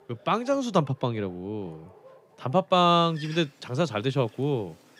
빵장수 단팥빵이라고 단팥빵 집인데 장사 잘 되셔갖고